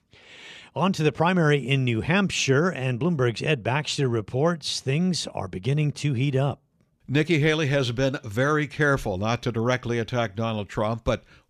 On to the primary in New Hampshire, and Bloomberg's Ed Baxter reports things are beginning to heat up. Nikki Haley has been very careful not to directly attack Donald Trump, but